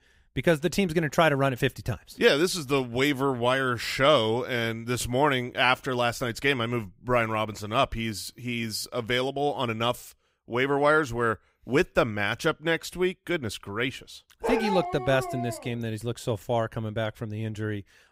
because the team's going to try to run it fifty times. Yeah, this is the waiver wire show. And this morning after last night's game, I moved Brian Robinson up. He's he's available on enough waiver wires where. With the matchup next week, goodness gracious. I think he looked the best in this game that he's looked so far coming back from the injury.